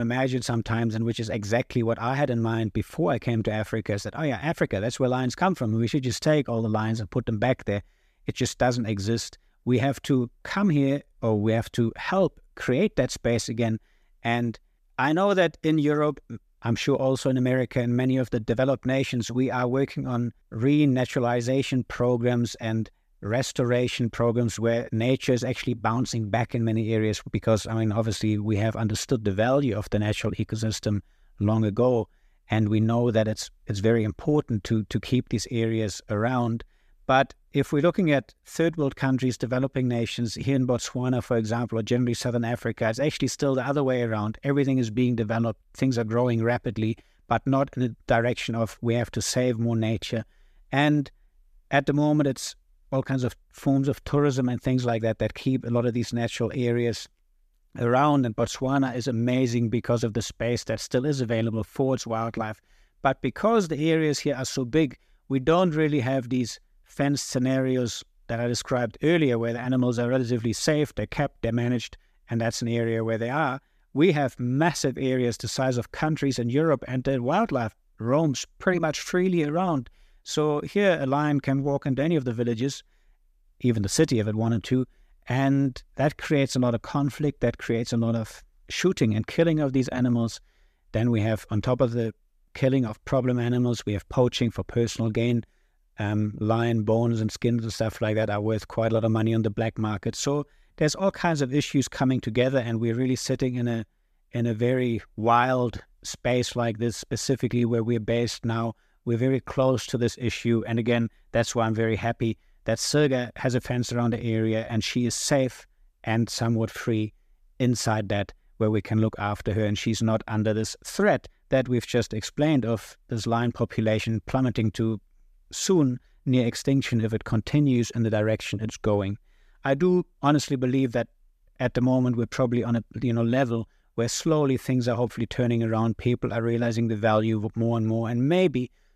imagine sometimes, and which is exactly what I had in mind before I came to Africa, is that, oh yeah, Africa, that's where lions come from. We should just take all the lions and put them back there. It just doesn't exist. We have to come here or we have to help create that space again. And I know that in Europe, I'm sure also in America and many of the developed nations, we are working on re naturalization programs and restoration programs where nature is actually bouncing back in many areas because I mean obviously we have understood the value of the natural ecosystem long ago and we know that it's it's very important to to keep these areas around but if we're looking at third world countries developing nations here in Botswana for example or generally southern Africa it's actually still the other way around everything is being developed things are growing rapidly but not in the direction of we have to save more nature and at the moment it's all kinds of forms of tourism and things like that that keep a lot of these natural areas around. And Botswana is amazing because of the space that still is available for its wildlife. But because the areas here are so big, we don't really have these fenced scenarios that I described earlier, where the animals are relatively safe, they're kept, they're managed, and that's an area where they are. We have massive areas the size of countries in Europe, and the wildlife roams pretty much freely around. So here, a lion can walk into any of the villages, even the city, if it wanted two, and that creates a lot of conflict. That creates a lot of shooting and killing of these animals. Then we have, on top of the killing of problem animals, we have poaching for personal gain. Um, lion bones and skins and stuff like that are worth quite a lot of money on the black market. So there's all kinds of issues coming together, and we're really sitting in a in a very wild space like this, specifically where we're based now we're very close to this issue, and again, that's why i'm very happy that Silga has a fence around the area and she is safe and somewhat free inside that, where we can look after her and she's not under this threat that we've just explained of this lion population plummeting to soon, near extinction if it continues in the direction it's going. i do honestly believe that at the moment we're probably on a, you know, level where slowly things are hopefully turning around, people are realizing the value more and more, and maybe,